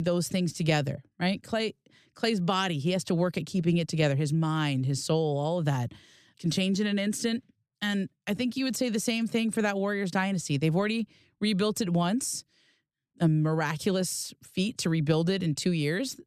those things together right clay clay's body he has to work at keeping it together his mind his soul all of that can change in an instant and i think you would say the same thing for that warriors dynasty they've already rebuilt it once a miraculous feat to rebuild it in 2 years